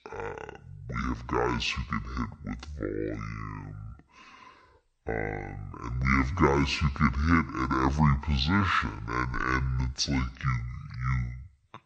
Um, we have guys who can hit with volume. Um, and we have guys who could hit at every position, and and it's like you you